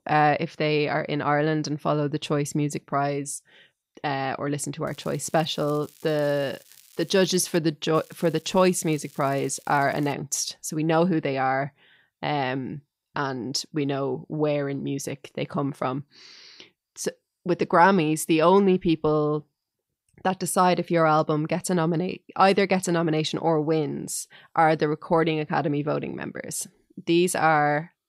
uh, if they are in Ireland and follow the Choice Music Prize uh, or listen to our Choice Special, the the judges for the jo- for the Choice Music Prize are announced, so we know who they are um, and we know where in music they come from. So with the Grammys, the only people that decide if your album gets a nominate either gets a nomination or wins are the Recording Academy voting members. These are